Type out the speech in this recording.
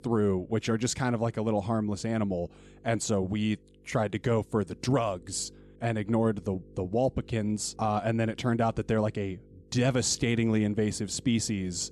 through which are just kind of like a little harmless animal and so we tried to go for the drugs and ignored the the walpikins uh, and then it turned out that they're like a devastatingly invasive species